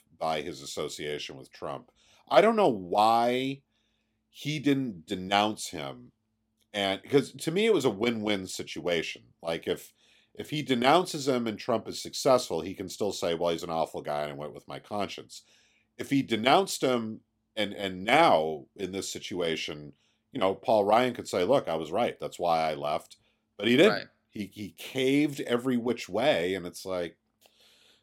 by his association with Trump. I don't know why he didn't denounce him, and because to me it was a win-win situation. Like if if he denounces him and Trump is successful, he can still say, "Well, he's an awful guy," and I went with my conscience. If he denounced him, and and now in this situation, you know, Paul Ryan could say, "Look, I was right. That's why I left," but he didn't. Right. He, he caved every which way and it's like